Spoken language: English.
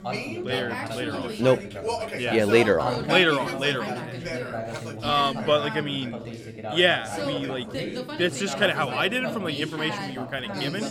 later later on. Nope. Yeah. Yeah. Later on. Later on. Later on. Yeah. Yeah. yeah. Um. But like I mean, yeah, we like that's just kind of how I did it from the information we were kind of given.